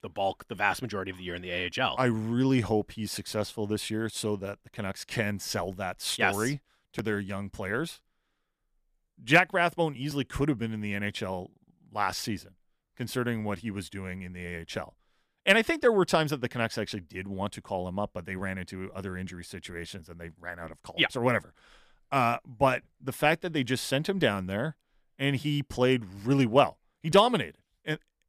the bulk, the vast majority of the year in the AHL. I really hope he's successful this year so that the Canucks can sell that story yes. to their young players. Jack Rathbone easily could have been in the NHL last season, concerning what he was doing in the AHL. And I think there were times that the Canucks actually did want to call him up, but they ran into other injury situations and they ran out of calls yeah. or whatever. Uh, but the fact that they just sent him down there and he played really well. Dominate, and